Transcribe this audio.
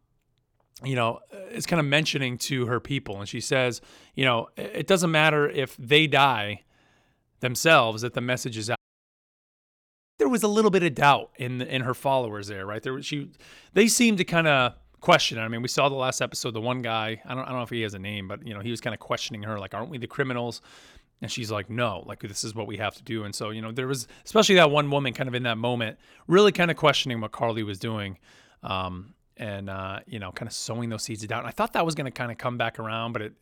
you know, is kind of mentioning to her people, and she says, you know, it doesn't matter if they die themselves; that the message is there was a little bit of doubt in in her followers there, right? There she, they seemed to kind of. Question. I mean, we saw the last episode. The one guy. I don't, I don't know if he has a name, but you know, he was kind of questioning her, like, "Aren't we the criminals?" And she's like, "No. Like this is what we have to do." And so, you know, there was especially that one woman, kind of in that moment, really kind of questioning what Carly was doing, um, and uh, you know, kind of sowing those seeds of doubt. and I thought that was going to kind of come back around, but it,